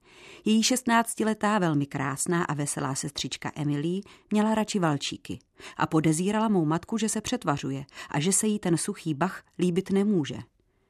Její 16 letá velmi krásná a veselá sestřička Emily měla radši valčíky a podezírala mou matku, že se přetvařuje a že se jí ten suchý Bach líbit nemůže.